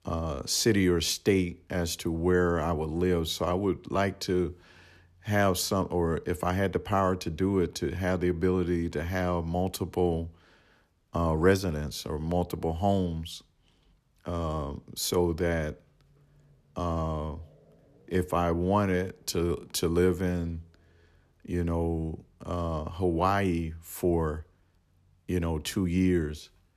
city or state as to where I would live. So I would like to have some or if I had the power to do it, to have the ability to have multiple uh residents or multiple homes, um uh, so that uh if I wanted to to live in, you know, uh Hawaii for you know, two years,